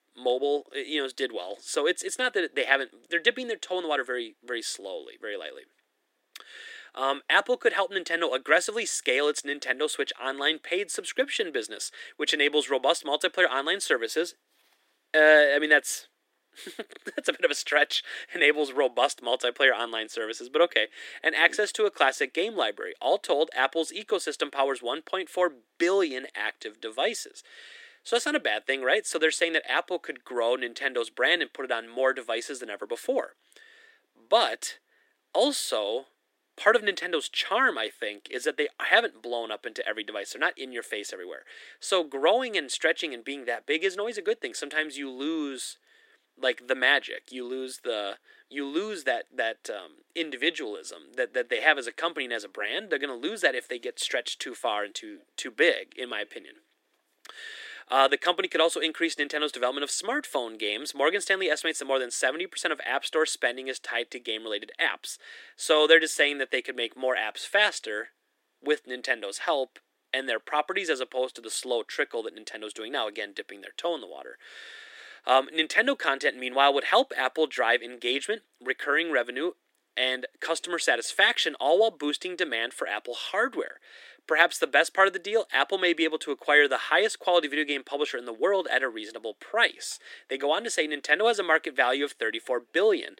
Mobile, you know, did well. So it's it's not that they haven't. They're dipping their toe in the water very, very slowly, very lightly. Um, Apple could help Nintendo aggressively scale its Nintendo Switch online paid subscription business, which enables robust multiplayer online services. Uh, I mean, that's that's a bit of a stretch. Enables robust multiplayer online services, but okay. And access to a classic game library. All told, Apple's ecosystem powers 1.4 billion active devices. So that's not a bad thing, right? So they're saying that Apple could grow Nintendo's brand and put it on more devices than ever before. But also part of Nintendo's charm, I think, is that they haven't blown up into every device. They're not in your face everywhere. So growing and stretching and being that big isn't always a good thing. Sometimes you lose like the magic. You lose the you lose that that um, individualism that, that they have as a company and as a brand. They're gonna lose that if they get stretched too far and too too big, in my opinion. Uh, the company could also increase Nintendo's development of smartphone games. Morgan Stanley estimates that more than 70% of App Store spending is tied to game related apps. So they're just saying that they could make more apps faster with Nintendo's help and their properties as opposed to the slow trickle that Nintendo's doing now. Again, dipping their toe in the water. Um, Nintendo content, meanwhile, would help Apple drive engagement, recurring revenue, and customer satisfaction, all while boosting demand for Apple hardware perhaps the best part of the deal apple may be able to acquire the highest quality video game publisher in the world at a reasonable price they go on to say nintendo has a market value of 34 billion